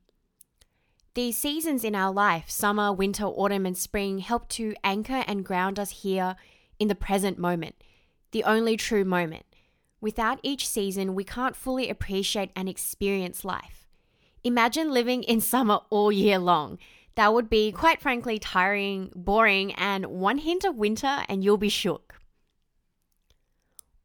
These seasons in our life, summer, winter, autumn, and spring, help to anchor and ground us here in the present moment, the only true moment. Without each season, we can't fully appreciate and experience life. Imagine living in summer all year long. That would be quite frankly tiring, boring, and one hint of winter, and you'll be shook.